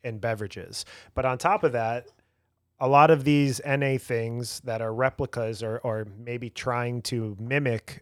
in beverages. But on top of that, a lot of these NA things that are replicas or, or maybe trying to mimic uh,